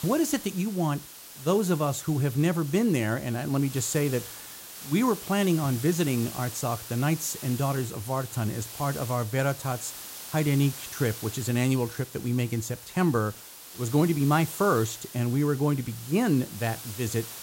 what is it that you want those of us who have never been there? And let me just say that we were planning on visiting Artsakh, the Knights and Daughters of Vartan, as part of our Veratats Heidenik trip, which is an annual trip that we make in September. It was going to be my first, and we were going to begin that visit